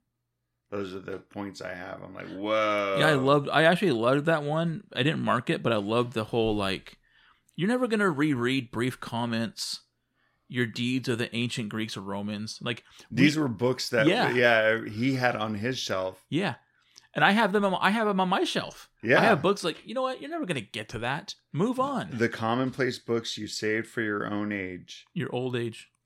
Those are the points I have. I'm like, whoa. Yeah, I loved. I actually loved that one. I didn't mark it, but I loved the whole like, you're never gonna reread brief comments. Your deeds of the ancient Greeks or Romans, like these we, were books that yeah. yeah he had on his shelf. Yeah, and I have them. I have them on my shelf. Yeah, I have books like you know what. You're never gonna get to that. Move on. The commonplace books you saved for your own age. Your old age.